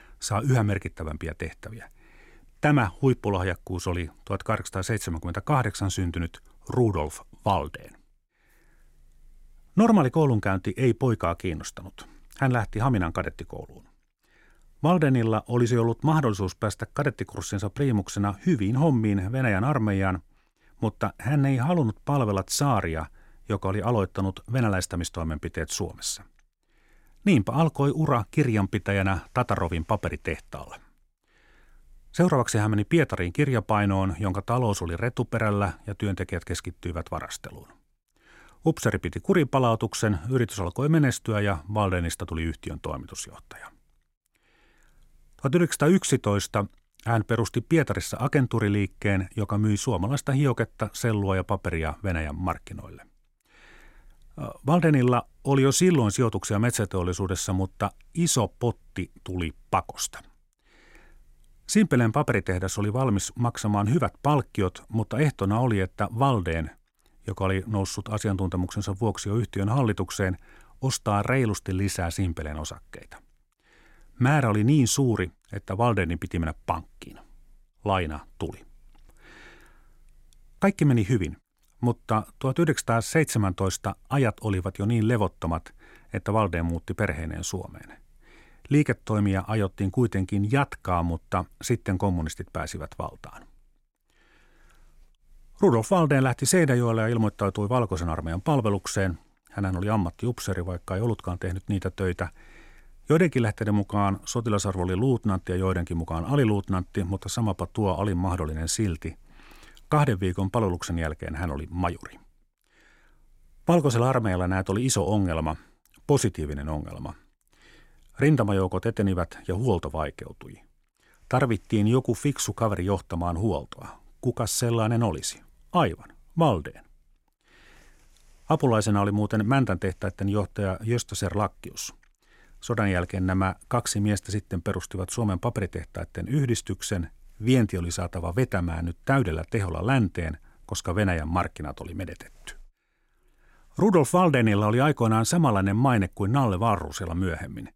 saa yhä merkittävämpiä tehtäviä. Tämä huippulahjakkuus oli 1878 syntynyt Rudolf Valdeen. Normaali koulunkäynti ei poikaa kiinnostanut. Hän lähti Haminan kadettikouluun. Valdenilla olisi ollut mahdollisuus päästä kadettikurssinsa priimuksena hyvin hommiin Venäjän armeijaan, mutta hän ei halunnut palvella saaria, joka oli aloittanut venäläistämistoimenpiteet Suomessa. Niinpä alkoi ura kirjanpitäjänä Tatarovin paperitehtaalla. Seuraavaksi hän meni Pietariin kirjapainoon, jonka talous oli retuperällä ja työntekijät keskittyivät varasteluun. Upseri piti kuripalautuksen, yritys alkoi menestyä ja Valdenista tuli yhtiön toimitusjohtaja. 1911 hän perusti Pietarissa agenturiliikkeen, joka myi suomalaista hioketta, sellua ja paperia Venäjän markkinoille. Valdenilla oli jo silloin sijoituksia metsäteollisuudessa, mutta iso potti tuli pakosta. Simpelen paperitehdas oli valmis maksamaan hyvät palkkiot, mutta ehtona oli, että Valdeen, joka oli noussut asiantuntemuksensa vuoksi jo yhtiön hallitukseen, ostaa reilusti lisää Simpelen osakkeita. Määrä oli niin suuri, että Valdeenin piti mennä pankkiin. Laina tuli. Kaikki meni hyvin, mutta 1917 ajat olivat jo niin levottomat, että Valdeen muutti perheineen Suomeen. Liiketoimia ajottiin kuitenkin jatkaa, mutta sitten kommunistit pääsivät valtaan. Rudolf Valdeen lähti Seinäjoelle ja ilmoittautui Valkoisen armeijan palvelukseen. Hän oli ammattiupseri, vaikka ei ollutkaan tehnyt niitä töitä. Joidenkin lähteiden mukaan sotilasarvo oli luutnantti ja joidenkin mukaan aliluutnantti, mutta samapa tuo oli mahdollinen silti. Kahden viikon palveluksen jälkeen hän oli majuri. Valkoisella armeijalla näet oli iso ongelma, positiivinen ongelma. Rintamajoukot etenivät ja huolto vaikeutui. Tarvittiin joku fiksu kaveri johtamaan huoltoa. Kukas sellainen olisi? Aivan. Valdeen. Apulaisena oli muuten Mäntän johtaja Jostacer Lakkius. Sodan jälkeen nämä kaksi miestä sitten perustivat Suomen paperitehtaiden yhdistyksen. Vienti oli saatava vetämään nyt täydellä teholla länteen, koska Venäjän markkinat oli menetetty. Rudolf Valdeenilla oli aikoinaan samanlainen maine kuin Nalle Varrusella myöhemmin.